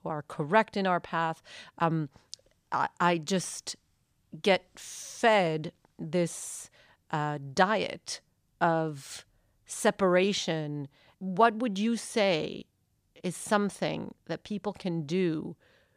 are correct in our path, um, I, I just get fed this uh, diet of separation. What would you say is something that people can do